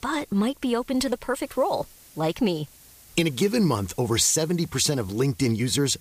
but might be open to the perfect role, like me. In a given month, over 70% of LinkedIn users